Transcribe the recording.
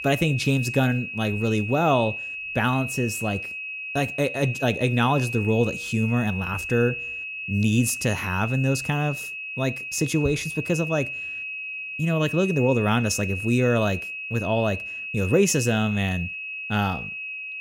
But I think James Gunn like really well balances like like a- a- like acknowledges the role that humor and laughter needs to have in those kind of like situations because of like, you know, like looking at the world around us, like if we are like with all like, you know, racism and um